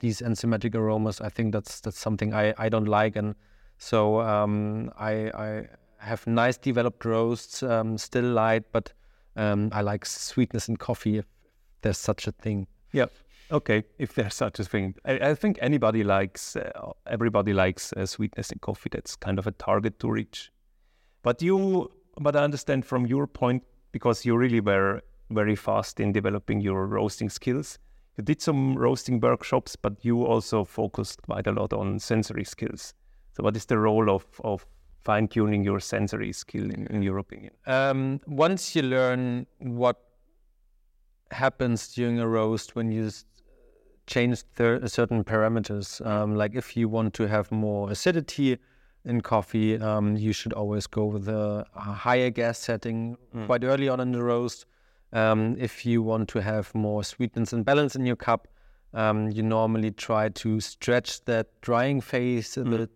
these enzymatic aromas. i think that's, that's something I, I don't like, and so um, I, I have nice developed roasts, um, still light, but um, i like sweetness in coffee. There's such a thing. Yeah. Okay. If there's such a thing. I, I think anybody likes, uh, everybody likes a sweetness in coffee. That's kind of a target to reach. But you, but I understand from your point, because you really were very fast in developing your roasting skills, you did some roasting workshops, but you also focused quite a lot on sensory skills. So, what is the role of of fine tuning your sensory skill, mm-hmm. in your opinion? Um, once you learn what Happens during a roast when you change th- certain parameters. Um, like if you want to have more acidity in coffee, um, you should always go with a, a higher gas setting mm. quite early on in the roast. Um, if you want to have more sweetness and balance in your cup, um, you normally try to stretch that drying phase a mm.